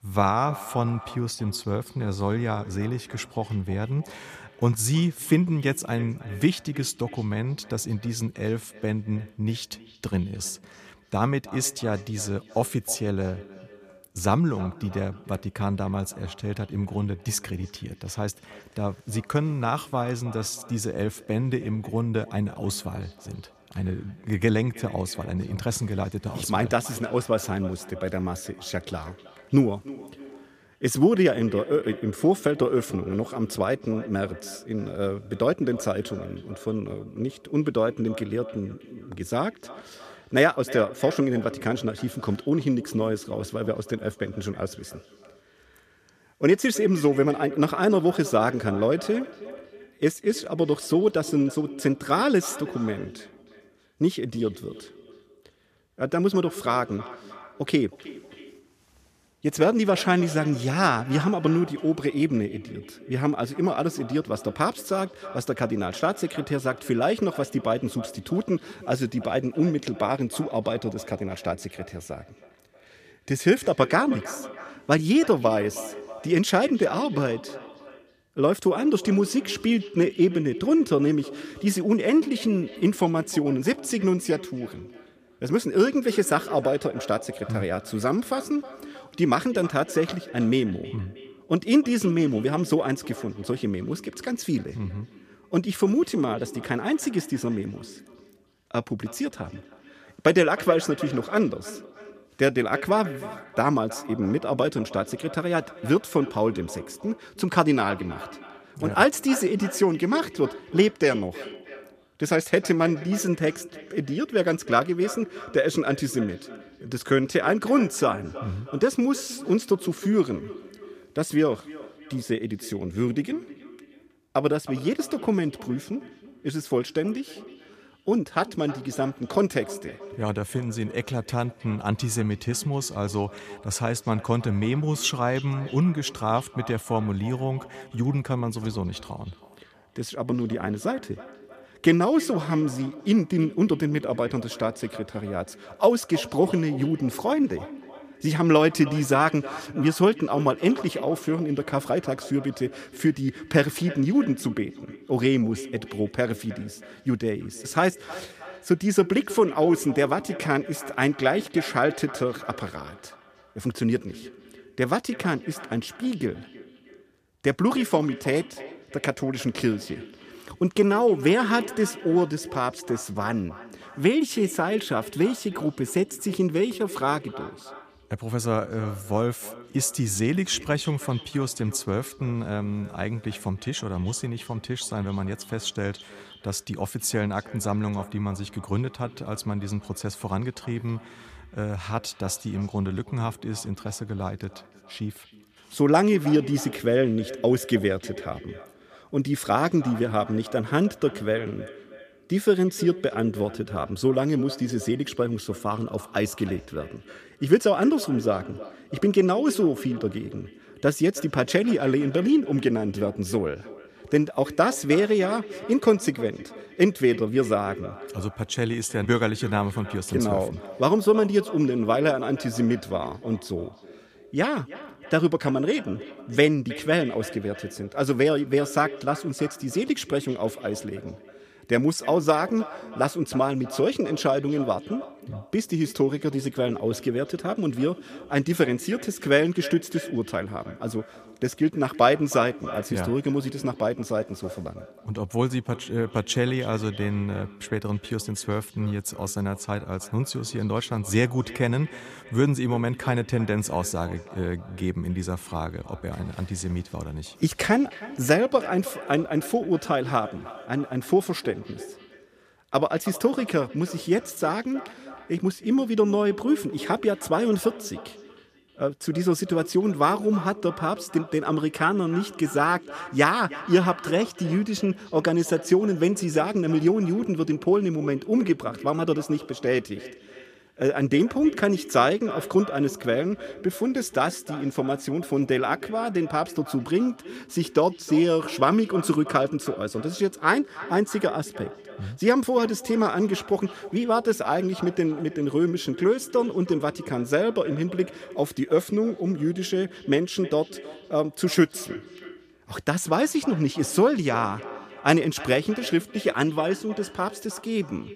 war von Pius Zwölften, Er soll ja selig gesprochen werden. Und sie finden jetzt ein wichtiges Dokument, das in diesen elf Bänden nicht drin ist. Damit ist ja diese offizielle. Sammlung, die der Vatikan damals erstellt hat, im Grunde diskreditiert. Das heißt, da Sie können nachweisen, dass diese elf Bände im Grunde eine Auswahl sind, eine gelenkte Auswahl, eine interessengeleitete Auswahl. Ich meine, dass es eine Auswahl sein musste bei der Masse, ist ja klar. Nur, es wurde ja im Vorfeld der Öffnung, noch am 2. März, in bedeutenden Zeitungen und von nicht unbedeutenden Gelehrten gesagt, naja, aus der Forschung in den Vatikanischen Archiven kommt ohnehin nichts Neues raus, weil wir aus den Elfbänken schon alles wissen. Und jetzt ist es eben so, wenn man ein, nach einer Woche sagen kann, Leute, es ist aber doch so, dass ein so zentrales Dokument nicht ediert wird. Ja, da muss man doch fragen, okay. Jetzt werden die wahrscheinlich sagen, ja, wir haben aber nur die obere Ebene ediert. Wir haben also immer alles ediert, was der Papst sagt, was der Kardinalstaatssekretär sagt, vielleicht noch, was die beiden Substituten, also die beiden unmittelbaren Zuarbeiter des Kardinalstaatssekretärs sagen. Das hilft aber gar nichts, weil jeder weiß, die entscheidende Arbeit läuft woanders, die Musik spielt eine Ebene drunter, nämlich diese unendlichen Informationen, 70 Nunziaturen. Das müssen irgendwelche Sacharbeiter im Staatssekretariat mhm. zusammenfassen. Die machen dann tatsächlich ein Memo. Mhm. Und in diesem Memo, wir haben so eins gefunden, solche Memos gibt es ganz viele. Mhm. Und ich vermute mal, dass die kein einziges dieser Memos äh, publiziert haben. Bei Delacqua ist es natürlich noch anders. Der Delacqua, damals eben Mitarbeiter im Staatssekretariat, wird von Paul dem VI. zum Kardinal gemacht. Und ja. als diese Edition gemacht wird, lebt er noch. Das heißt, hätte man diesen Text ediert, wäre ganz klar gewesen, der ist ein Antisemit. Das könnte ein Grund sein. Mhm. Und das muss uns dazu führen, dass wir diese Edition würdigen, aber dass wir jedes Dokument prüfen. Ist es vollständig? Und hat man die gesamten Kontexte? Ja, da finden Sie einen eklatanten Antisemitismus. Also das heißt, man konnte Memos schreiben, ungestraft mit der Formulierung, Juden kann man sowieso nicht trauen. Das ist aber nur die eine Seite genauso haben sie in den, unter den mitarbeitern des staatssekretariats ausgesprochene judenfreunde sie haben leute die sagen wir sollten auch mal endlich aufhören in der karfreitagsfürbitte für die perfiden juden zu beten oremus et pro perfidis judaeis das heißt so dieser blick von außen der vatikan ist ein gleichgeschalteter apparat er funktioniert nicht der vatikan ist ein spiegel der pluriformität der katholischen kirche und genau, wer hat das Ohr des Papstes wann? Welche Seilschaft, welche Gruppe setzt sich in welcher Frage durch? Herr Professor äh, Wolf, ist die Seligsprechung von Pius XII. Ähm, eigentlich vom Tisch oder muss sie nicht vom Tisch sein, wenn man jetzt feststellt, dass die offiziellen Aktensammlungen, auf die man sich gegründet hat, als man diesen Prozess vorangetrieben äh, hat, dass die im Grunde lückenhaft ist, Interesse geleitet, schief? Solange wir diese Quellen nicht ausgewertet haben, und die Fragen, die wir haben, nicht anhand der Quellen differenziert beantwortet haben. Solange muss dieses Seligsprechungsverfahren auf Eis gelegt werden. Ich will es auch andersrum sagen. Ich bin genauso viel dagegen, dass jetzt die Pacelli-Allee in Berlin umgenannt werden soll. Denn auch das wäre ja inkonsequent. Entweder wir sagen... Also Pacelli ist der bürgerliche Name von Pius genau. Warum soll man die jetzt umnennen? Weil er ein Antisemit war und so. Ja, darüber kann man reden wenn die Quellen ausgewertet sind. Also wer, wer sagt, lass uns jetzt die Seligsprechung auf Eis legen, der muss auch sagen, lass uns mal mit solchen Entscheidungen warten. Ja. bis die Historiker diese Quellen ausgewertet haben und wir ein differenziertes, quellengestütztes Urteil haben. Also das gilt nach beiden Seiten. Als ja. Historiker muss ich das nach beiden Seiten so verlangen. Und obwohl Sie Pacelli, also den späteren Pius XII., jetzt aus seiner Zeit als Nunzius hier in Deutschland sehr gut kennen, würden Sie im Moment keine Tendenzaussage geben in dieser Frage, ob er ein Antisemit war oder nicht? Ich kann selber ein, ein, ein Vorurteil haben, ein, ein Vorverständnis. Aber als Historiker muss ich jetzt sagen, ich muss immer wieder neu prüfen. Ich habe ja 42 äh, zu dieser Situation. Warum hat der Papst den, den Amerikanern nicht gesagt, ja, ihr habt recht, die jüdischen Organisationen, wenn sie sagen, eine Million Juden wird in Polen im Moment umgebracht, warum hat er das nicht bestätigt? Äh, an dem Punkt kann ich zeigen, aufgrund eines Quellenbefundes, dass die Information von Delacqua den Papst dazu bringt, sich dort sehr schwammig und zurückhaltend zu äußern. Das ist jetzt ein einziger Aspekt. Sie haben vorher das Thema angesprochen, wie war das eigentlich mit den, mit den römischen Klöstern und dem Vatikan selber im Hinblick auf die Öffnung, um jüdische Menschen dort ähm, zu schützen? Auch das weiß ich noch nicht. Es soll ja eine entsprechende schriftliche Anweisung des Papstes geben.